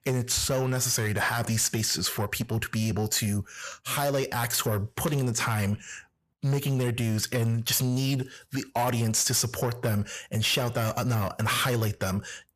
and it's so necessary to have these spaces for people to be able to highlight acts who are putting in the time making their dues and just need the audience to support them and shout out now and highlight them